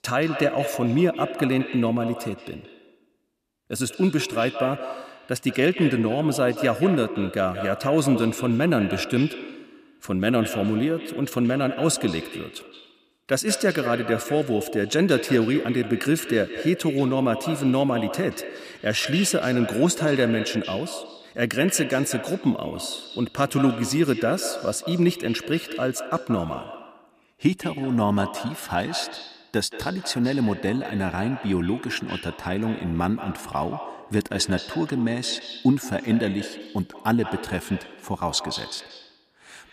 Teil der auch von mir abgelehnten Normalität bin. Es ist unbestreitbar, dass die geltende Norm seit Jahrhunderten, gar Jahrtausenden von Männern bestimmt, von Männern formuliert und von Männern ausgelegt wird. Das ist ja gerade der Vorwurf der Gendertheorie an den Begriff der heteronormativen Normalität. Er schließe einen Großteil der Menschen aus, er grenze ganze Gruppen aus und pathologisiere das, was ihm nicht entspricht, als abnormal. Heteronormativ heißt das traditionelle Modell einer rein biologischen Unterteilung in Mann und Frau wird als naturgemäß, unveränderlich und alle betreffend vorausgesetzt.